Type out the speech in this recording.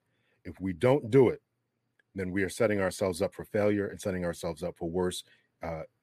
if we don't do it, then we are setting ourselves up for failure and setting ourselves up for worse